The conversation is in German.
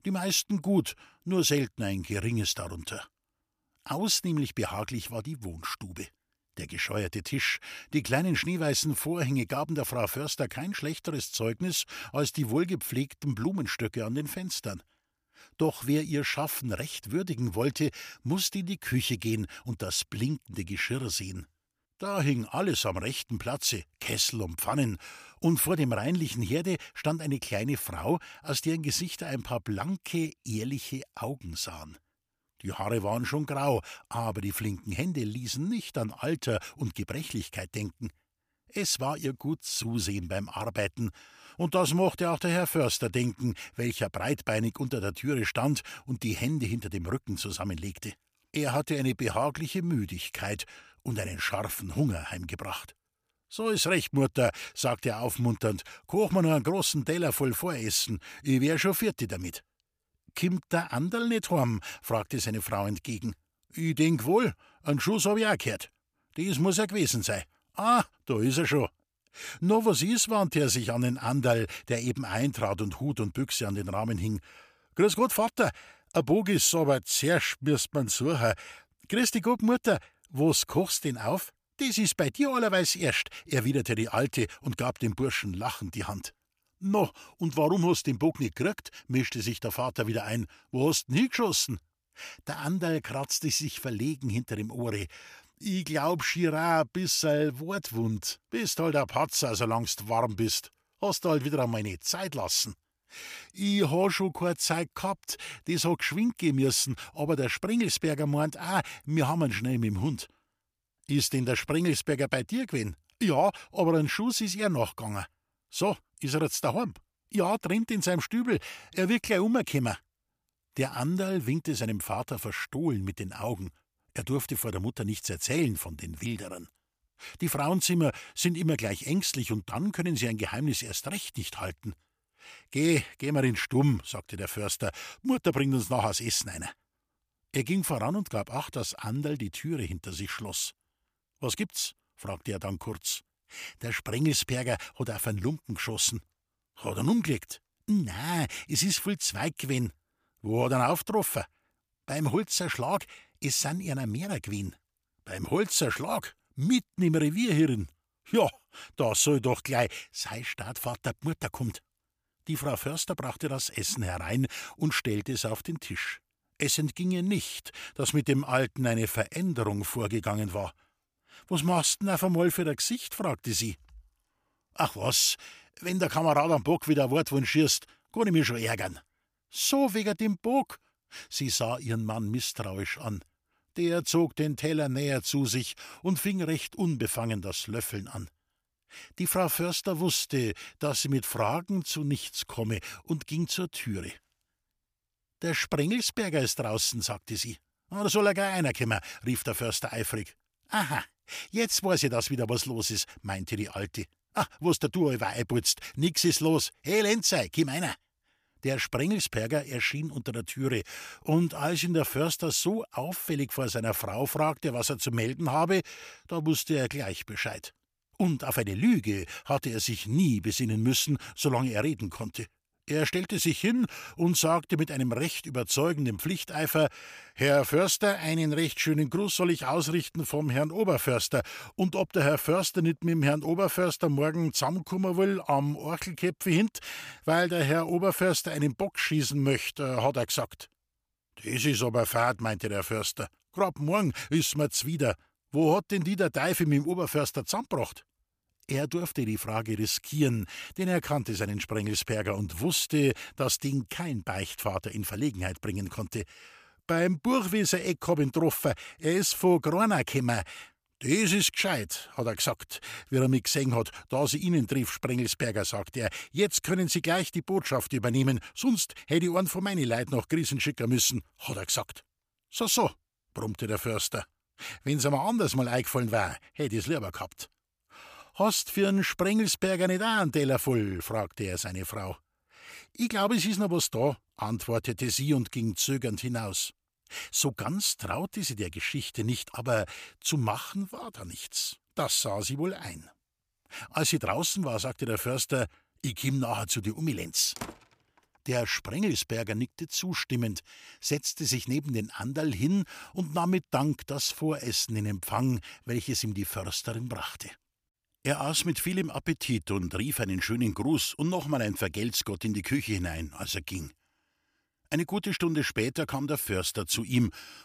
die meisten gut, nur selten ein geringes darunter. Ausnehmlich behaglich war die Wohnstube. Der gescheuerte Tisch, die kleinen schneeweißen Vorhänge gaben der Frau Förster kein schlechteres Zeugnis als die wohlgepflegten Blumenstöcke an den Fenstern. Doch wer ihr Schaffen recht würdigen wollte, mußte in die Küche gehen und das blinkende Geschirr sehen. Da hing alles am rechten Platze, Kessel und Pfannen, und vor dem reinlichen Herde stand eine kleine Frau, aus deren Gesichter ein paar blanke, ehrliche Augen sahen. Die Haare waren schon grau, aber die flinken Hände ließen nicht an Alter und Gebrechlichkeit denken. Es war ihr gut zusehen beim Arbeiten, und das mochte auch der Herr Förster denken, welcher breitbeinig unter der Türe stand und die Hände hinter dem Rücken zusammenlegte. Er hatte eine behagliche Müdigkeit und einen scharfen Hunger heimgebracht. So ist recht, Mutter, sagte er aufmunternd. Koch man nur einen großen Teller voll Voressen, ich wär schon vierte damit. Kimmt der anderl nicht rum? fragte seine Frau entgegen. Ich denk wohl, an Schuss hab ich auch Dies muss er gewesen sein ah, da ist er schon. No, was ist warnte er sich an den Andal, der eben eintrat und Hut und Büchse an den Rahmen hing. Grüß Gott, Vater, ein Bug ist so weit sehr man so her. gut, Mutter, Was kochst denn auf? Das ist bei dir allerweis erst, erwiderte die Alte und gab dem Burschen lachend die Hand. No, und warum hast den Bug nicht grückt? mischte sich der Vater wieder ein. Wo hast nie geschossen? Der Andal kratzte sich verlegen hinter dem ohre ich glaub, Schira, bis er wortwund, Bist halt der Patzer solangst langst warm bist. Hast du halt wieder meine Zeit lassen. Ich ha schon keine Zeit gehabt, das hat gehen müssen, aber der Springelsberger mohnt, ah, mir haben ihn schnell mit dem Hund. Ist denn der Springelsberger bei dir gewinnen? Ja, aber ein Schuss ist er noch So, ist er jetzt daheim? Ja, drin in seinem Stübel. Er wird gleich umgekommen.« Der Anderl winkte seinem Vater verstohlen mit den Augen. Er durfte vor der Mutter nichts erzählen von den Wilderen. Die Frauenzimmer sind immer gleich ängstlich, und dann können sie ein Geheimnis erst recht nicht halten. Geh, geh mir in Stumm, sagte der Förster. Mutter bringt uns nachher das Essen eine. Er ging voran und gab Acht, dass Anderl die Türe hinter sich schloss. Was gibt's? fragte er dann kurz. Der Sprengelsberger hat auf ein Lumpen geschossen. Hat er umgelegt? Nein, nah, es ist voll Zweig gewesen. Wo hat er dann auftroffen? Beim Holzerschlag. Es sind ihrer mehrer Beim Holzerschlag, mitten im Revier hierin. Ja, da soll doch gleich Sei Stadtvater, Mutter kommt. Die Frau Förster brachte das Essen herein und stellte es auf den Tisch. Es entging ihr nicht, dass mit dem Alten eine Veränderung vorgegangen war. Was machst du denn einfach für das Gesicht, fragte sie. Ach was, wenn der Kamerad am Bock wieder ein Wort wünscht, kann ich mich schon ärgern. So wegen dem Bock, sie sah ihren Mann misstrauisch an der zog den Teller näher zu sich und fing recht unbefangen das Löffeln an. Die Frau Förster wusste, dass sie mit Fragen zu nichts komme, und ging zur Türe. Der Sprengelsberger ist draußen, sagte sie. Da soll er gar einer käme, rief der Förster eifrig. Aha, jetzt weiß sie, dass wieder was los ist, meinte die Alte. Ach, wo ist der du war Weibrutz? Nix ist los. Hey sei, gib einer. Der Sprengelsperger erschien unter der Türe, und als ihn der Förster so auffällig vor seiner Frau fragte, was er zu melden habe, da wusste er gleich Bescheid. Und auf eine Lüge hatte er sich nie besinnen müssen, solange er reden konnte. Er stellte sich hin und sagte mit einem recht überzeugenden Pflichteifer, Herr Förster, einen recht schönen Gruß soll ich ausrichten vom Herrn Oberförster, und ob der Herr Förster nicht mit dem Herrn Oberförster morgen zusammenkommen will, am Orkelkäpfe hin, weil der Herr Oberförster einen Bock schießen möchte, hat er gesagt. Dies ist aber fad, meinte der Förster. Grab morgen ist mir's wieder. Wo hat denn die der Teifel mit dem Oberförster zammbrocht er durfte die Frage riskieren, denn er kannte seinen Sprengelsberger und wusste, dass den kein Beichtvater in Verlegenheit bringen konnte. Beim Burgweser Eck haben er es vor Grona kämmer Das ist gescheit, is hat er gesagt, wie er mich gesehen hat, da sie ihnen trifft Sprengelsberger, sagte er, jetzt können sie gleich die Botschaft übernehmen, sonst hätte ich Ohren von meinen Leid noch Krisen schicken müssen, hat er gesagt. So so, brummte der Förster. Wenn's mal anders mal eingefallen war, hätte ich es lieber gehabt. Hast für'n Sprengelsberger nit Teller voll fragte er seine frau ich glaube es ist noch was da antwortete sie und ging zögernd hinaus so ganz traute sie der geschichte nicht aber zu machen war da nichts das sah sie wohl ein als sie draußen war sagte der förster ich kim nachher zu die umilenz der sprengelsberger nickte zustimmend setzte sich neben den Anderl hin und nahm mit dank das voressen in empfang welches ihm die försterin brachte er aß mit vielem Appetit und rief einen schönen Gruß und nochmal ein Vergeltsgott in die Küche hinein, als er ging. Eine gute Stunde später kam der Förster zu ihm